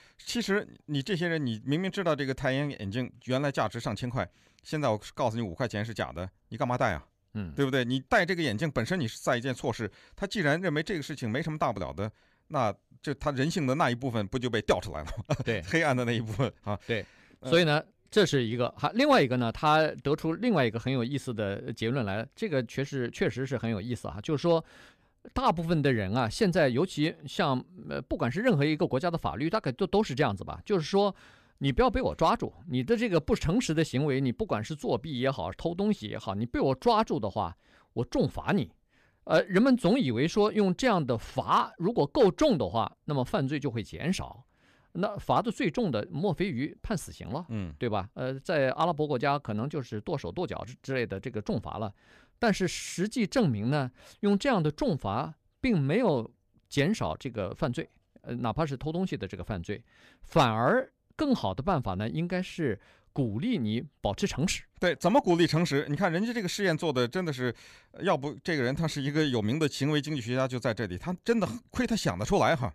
其实你这些人，你明明知道这个太阳眼镜原来价值上千块，现在我告诉你五块钱是假的，你干嘛戴啊？嗯，对不对？你戴这个眼镜本身你是在一件错事。他既然认为这个事情没什么大不了的，那就他人性的那一部分不就被调出来了？对，黑暗的那一部分啊。对，所以呢，这是一个哈、啊。另外一个呢，他得出另外一个很有意思的结论来，这个确实确实是很有意思啊，就是说。大部分的人啊，现在尤其像呃，不管是任何一个国家的法律，大概都都是这样子吧。就是说，你不要被我抓住你的这个不诚实的行为，你不管是作弊也好，偷东西也好，你被我抓住的话，我重罚你。呃，人们总以为说用这样的罚，如果够重的话，那么犯罪就会减少。那罚的最重的墨菲鱼判死刑了，嗯，对吧？呃，在阿拉伯国家可能就是剁手剁脚之之类的这个重罚了，但是实际证明呢，用这样的重罚并没有减少这个犯罪，呃，哪怕是偷东西的这个犯罪，反而。更好的办法呢，应该是鼓励你保持诚实。对，怎么鼓励诚实？你看人家这个试验做的真的是，要不这个人他是一个有名的行为经济学家，就在这里，他真的亏他想得出来哈。嗯